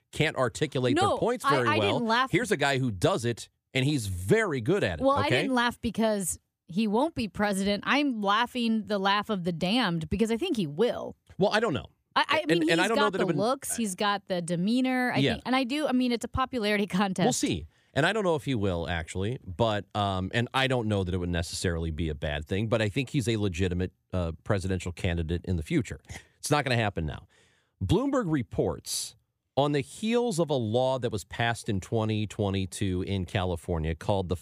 can't articulate no, their points very I, I didn't well laugh. here's a guy who does it and he's very good at it well okay? i didn't laugh because he won't be president i'm laughing the laugh of the damned because i think he will well i don't know i, I mean and, he's and I don't got know the I've looks been, he's got the demeanor I yeah. think, and i do i mean it's a popularity contest we'll see and i don't know if he will actually but um, and i don't know that it would necessarily be a bad thing but i think he's a legitimate uh, presidential candidate in the future it's not going to happen now bloomberg reports On the heels of a law that was passed in 2022 in California called the